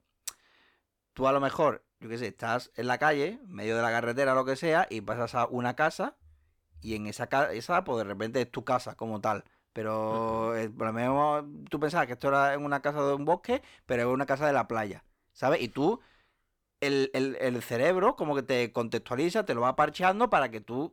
tú a lo mejor, yo qué sé, estás en la calle, en medio de la carretera o lo que sea, y pasas a una casa, y en esa casa, pues de repente es tu casa como tal, pero uh-huh. es, por lo mismo, tú pensabas que esto era en una casa de un bosque, pero es una casa de la playa, ¿sabes? Y tú... El, el, el cerebro, como que te contextualiza, te lo va parcheando para que tú